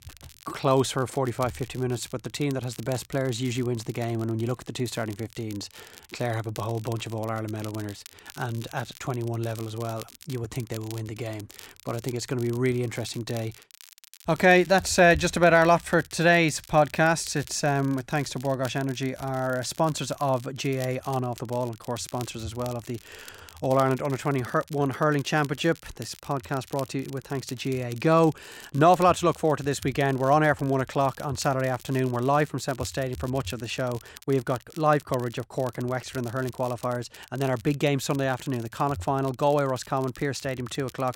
Close for 45 50 minutes, but the team that has the best players usually wins the game. And when you look at the two starting 15s, Clare have a whole bunch of all Ireland medal winners, and at 21 level as well, you would think they will win the game. But I think it's going to be a really interesting day, okay? That's uh, just about our lot for today's podcast. It's um, with thanks to Borgosh Energy, our sponsors of GA On Off the Ball, and of course, sponsors as well of the. All Ireland under 21 hurling championship. This podcast brought to you with thanks to GA Go. An awful lot to look forward to this weekend. We're on air from one o'clock on Saturday afternoon. We're live from Semple Stadium for much of the show. We have got live coverage of Cork and Wexford in the hurling qualifiers. And then our big game Sunday afternoon, the Connacht final, Galway, Roscommon, Pierce Stadium, two